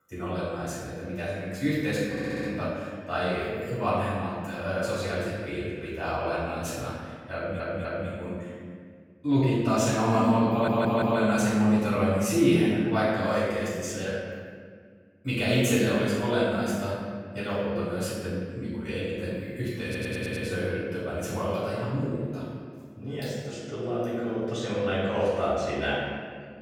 olennaisen, että mitä esimerkiksi yhteiskunta tai vanhemmat öö, sosiaaliset piirit pitää olennaisena ja niin kuin lukittaa sen oman ol- olennaisen monitoroinnin siihen, vaikka oikeasti se, mikä itselle olisi olennaista ja lopulta myös sitten niin kuin eniten yhteisöä hyödyttävää, niin se voi olla tai ihan muuta. Niin ja tässä tullaan niin kuin tosi moneen kohtaan siinä